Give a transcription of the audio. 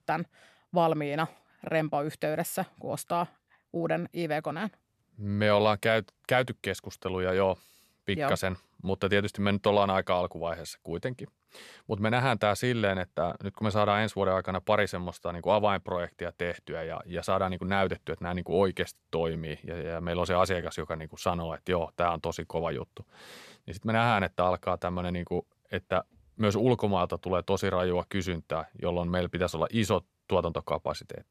tämän valmiina rempa-yhteydessä koostaa uuden iv koneen Me ollaan käy, käyty keskusteluja jo pikkasen, joo. mutta tietysti me nyt ollaan aika alkuvaiheessa kuitenkin. Mutta me nähdään tämä silleen, että nyt kun me saadaan ensi vuoden aikana pari semmoista niinku, avainprojektia tehtyä ja, ja saadaan niinku, näytettyä, että nämä niinku, oikeasti toimii, ja, ja meillä on se asiakas, joka niinku, sanoo, että joo, tämä on tosi kova juttu, niin sitten me nähdään, että alkaa tämmöinen, niinku, että myös ulkomailta tulee tosi rajoa kysyntää, jolloin meillä pitäisi olla isot